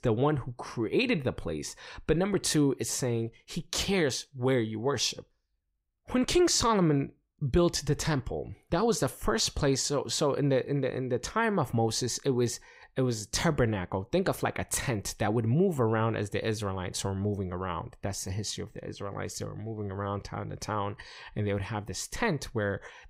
the one who created the place. But number two is saying he cares where you worship. When King Solomon built the temple that was the first place so so in the in the in the time of moses it was it was a tabernacle think of like a tent that would move around as the israelites were moving around that's the history of the israelites they were moving around town to town and they would have this tent where